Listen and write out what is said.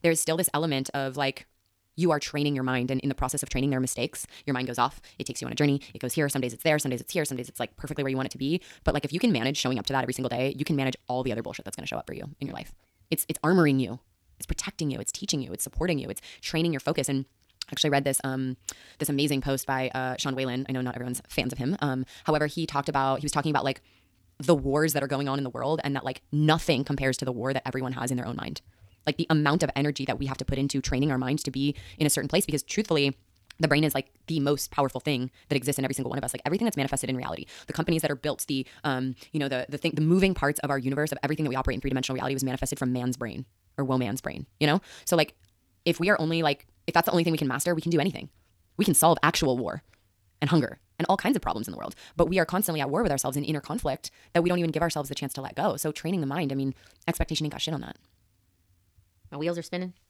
there is still this element of like you are training your mind and in the process of training there are mistakes your mind goes off it takes you on a journey it goes here some days it's there some days it's here some days it's like perfectly where you want it to be but like if you can manage showing up to that every single day you can manage all the other bullshit that's going to show up for you in your life it's it's armoring you it's protecting you it's teaching you it's supporting you it's training your focus and I actually read this um this amazing post by uh, Sean Whalen. I know not everyone's fans of him. Um, however, he talked about, he was talking about like the wars that are going on in the world and that like nothing compares to the war that everyone has in their own mind. Like the amount of energy that we have to put into training our minds to be in a certain place because truthfully, the brain is like the most powerful thing that exists in every single one of us. Like everything that's manifested in reality, the companies that are built, the um, you know, the the thing the moving parts of our universe of everything that we operate in three-dimensional reality was manifested from man's brain or woe man's brain, you know? So like if we are only like if that's the only thing we can master, we can do anything. We can solve actual war and hunger. And all kinds of problems in the world. But we are constantly at war with ourselves in inner conflict that we don't even give ourselves the chance to let go. So, training the mind, I mean, expectation ain't got shit on that. My wheels are spinning.